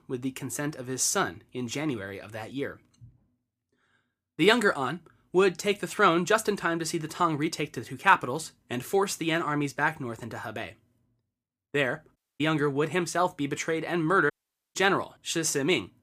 with the consent of his son in January of that year. The younger An would take the throne just in time to see the Tang retake the two capitals and force the Yan armies back north into Hebei. There, the younger would himself be betrayed and murdered general, Shi Siming, Ming,